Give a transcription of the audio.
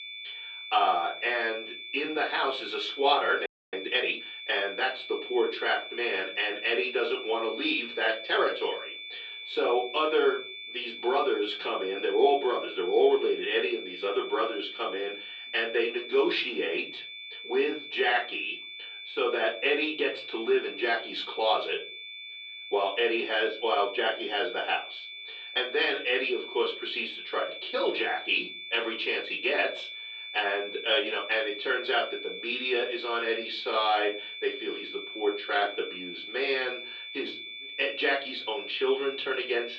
uh, and in the house is a squatter named eddie and that's the poor trapped man and eddie doesn't want to leave that territory so other these brothers come in. They're all brothers. They're all related. Eddie and these other brothers come in and they negotiate with Jackie so that Eddie gets to live in Jackie's closet while Eddie has while Jackie has the house. And then Eddie, of course, proceeds to try to kill Jackie every chance he gets. And uh, you know, and it turns out that the media is on Eddie's side. They feel he's the poor, trapped, abused man. His Jackie's own children turn against